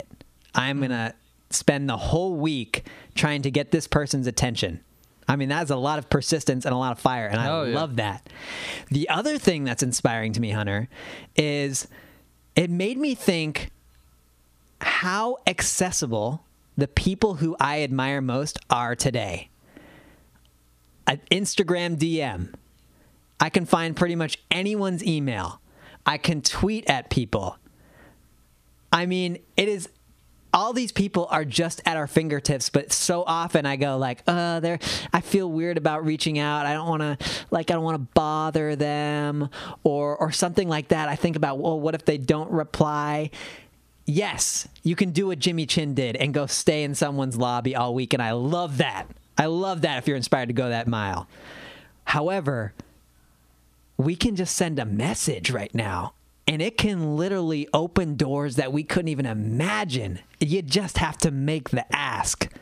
I'm going to spend the whole week trying to get this person's attention. I mean, that is a lot of persistence and a lot of fire. And I oh, yeah. love that. The other thing that's inspiring to me, Hunter, is it made me think how accessible the people who I admire most are today. An Instagram DM, I can find pretty much anyone's email, I can tweet at people. I mean, it is all these people are just at our fingertips but so often i go like uh there i feel weird about reaching out i don't want to like i don't want to bother them or or something like that i think about well oh, what if they don't reply yes you can do what jimmy chin did and go stay in someone's lobby all week and i love that i love that if you're inspired to go that mile however we can just send a message right now and it can literally open doors that we couldn't even imagine you just have to make the ask.